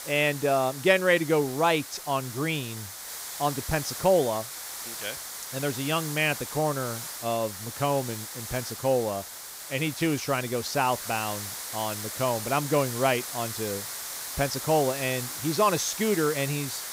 And uh, I'm getting ready to go right on green onto Pensacola. Okay. And there's a young man at the corner of Macomb and, and Pensacola. And he too is trying to go southbound on Macomb, but I'm going right onto Pensacola and he's on a scooter and he's,